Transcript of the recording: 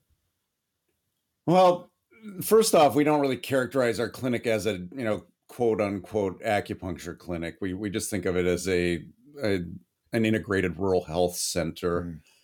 Well, First off, we don't really characterize our clinic as a you know "quote unquote" acupuncture clinic. We we just think of it as a, a an integrated rural health center, mm-hmm.